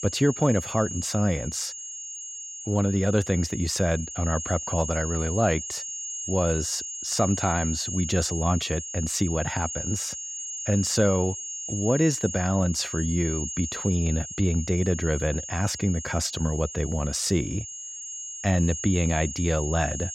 but to your point of heart and science one of the other things that you said on our prep call that I really liked was sometimes we just launch it and see what happens and so what is the balance for you between being data driven, asking the customer what they want to see, and being idea led,